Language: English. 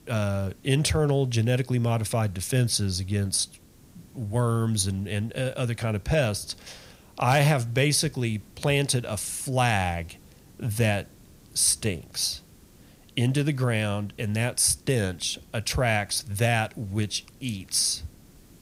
internal genetically modified defenses against worms and, and other kind of pests i have basically planted a flag that stinks into the ground and that stench attracts that which eats